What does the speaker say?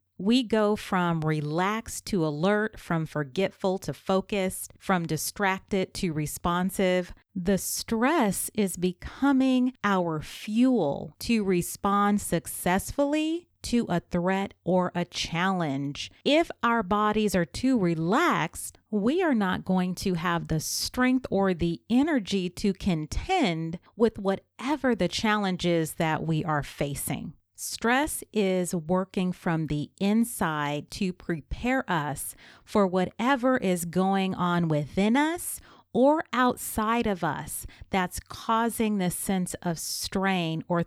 We go from relaxed to alert, from forgetful to focused, from distracted to responsive. The stress is becoming our fuel to respond successfully to a threat or a challenge. If our bodies are too relaxed, we are not going to have the strength or the energy to contend with whatever the challenges that we are facing. Stress is working from the inside to prepare us for whatever is going on within us. Or outside of us, that's causing the sense of strain or